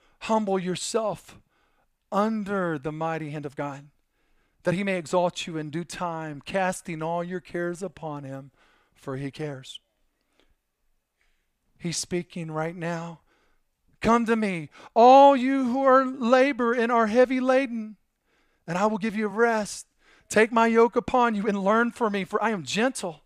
humble yourself under the mighty hand of God, that he may exalt you in due time, casting all your cares upon him, for he cares. He's speaking right now. Come to me, all you who are labor and are heavy laden, and I will give you rest. Take my yoke upon you and learn from me, for I am gentle